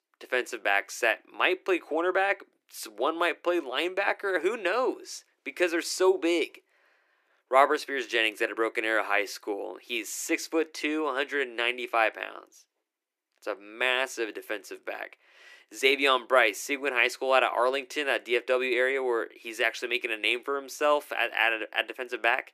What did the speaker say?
defensive backs that might play cornerback. So one might play linebacker. Who knows? Because they're so big. Robert Spears Jennings at a broken era high school. He's six foot two, one 195 pounds. It's a massive defensive back. Xavion Bryce, Seguin High School out of Arlington, that DFW area where he's actually making a name for himself at, at, at defensive back. 6'2,